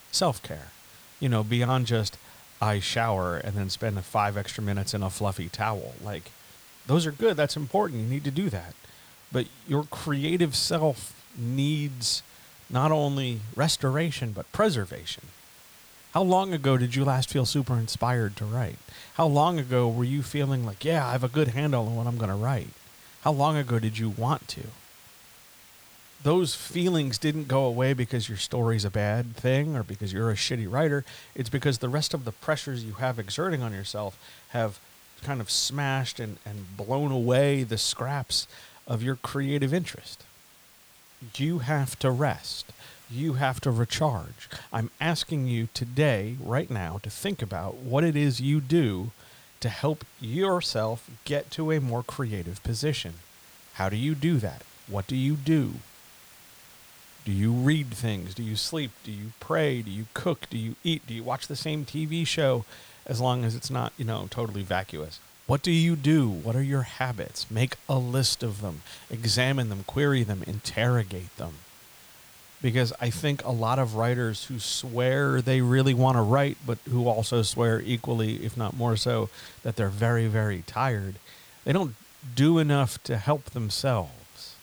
self-care? you know beyond just I shower and then spend five extra minutes in a fluffy towel like those are good that's important you need to do that but your creative self needs... Not only restoration, but preservation. How long ago did you last feel super inspired to write? How long ago were you feeling like, yeah, I have a good handle on what I'm going to write? How long ago did you want to? Those feelings didn't go away because your story's a bad thing or because you're a shitty writer. It's because the rest of the pressures you have exerting on yourself have kind of smashed and, and blown away the scraps of your creative interest. You have to rest. You have to recharge. I'm asking you today, right now, to think about what it is you do to help yourself get to a more creative position. How do you do that? What do you do? Do you read things? Do you sleep? Do you pray? Do you cook? Do you eat? Do you watch the same TV show as long as it's not, you know, totally vacuous? What do you do? What are your habits? Make a list of them, examine them, query them, interrogate them. Because I think a lot of writers who swear they really want to write, but who also swear equally, if not more so, that they're very, very tired, they don't do enough to help themselves.